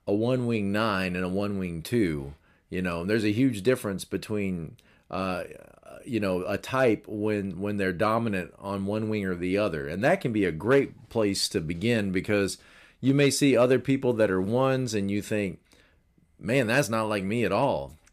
a one wing 9 and a one wing 2 you know and there's a huge difference between uh, you know, a type when when they're dominant on one wing or the other, and that can be a great place to begin because you may see other people that are ones, and you think, "Man, that's not like me at all."